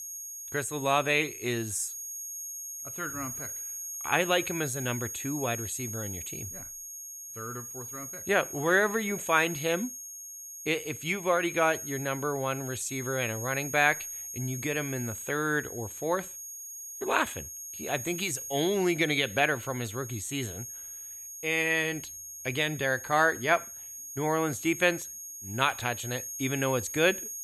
Olave is. A third round pick. I like him as a number two wide receiver on your team. Yeah. Third or fourth round pick. Yeah. Wherever you find him, if you've already got your number one receiver and a running back, and you get him in the third or fourth, you're laughing. He I think he's only gonna get better from his rookie season. And again, Derek Carr, yep. New Orleans defense, not touching it, even though it's good.